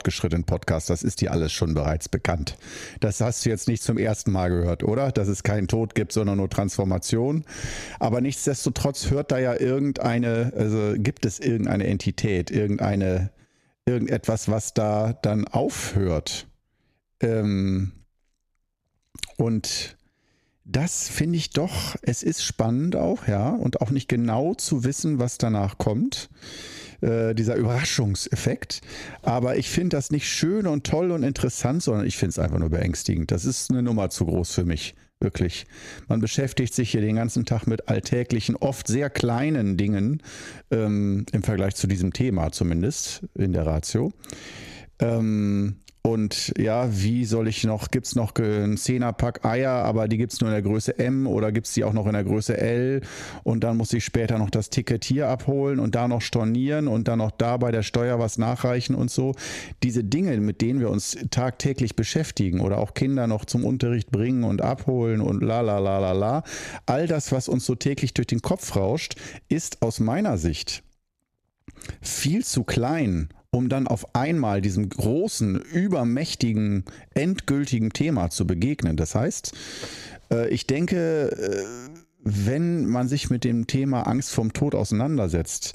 Podcast. Das ist dir alles schon bereits bekannt. Das hast du jetzt nicht zum ersten Mal gehört, oder? Dass es keinen Tod gibt, sondern nur Transformation. Aber nichtsdestotrotz hört da ja irgendeine, also gibt es irgendeine Entität, irgendeine, irgendetwas, was da dann aufhört. Ähm. Und das finde ich doch, es ist spannend auch, ja, und auch nicht genau zu wissen, was danach kommt, äh, dieser Überraschungseffekt. Aber ich finde das nicht schön und toll und interessant, sondern ich finde es einfach nur beängstigend. Das ist eine Nummer zu groß für mich, wirklich. Man beschäftigt sich hier den ganzen Tag mit alltäglichen, oft sehr kleinen Dingen, ähm, im Vergleich zu diesem Thema zumindest, in der Ratio. Ähm, und ja, wie soll ich noch, gibt es noch einen Zehnerpack Eier, aber die gibt es nur in der Größe M oder gibt es die auch noch in der Größe L und dann muss ich später noch das Ticket hier abholen und da noch stornieren und dann noch da bei der Steuer was nachreichen und so. Diese Dinge, mit denen wir uns tagtäglich beschäftigen oder auch Kinder noch zum Unterricht bringen und abholen und la, la, la, la, la, all das, was uns so täglich durch den Kopf rauscht, ist aus meiner Sicht viel zu klein um dann auf einmal diesem großen, übermächtigen, endgültigen Thema zu begegnen. Das heißt, ich denke, wenn man sich mit dem Thema Angst vom Tod auseinandersetzt,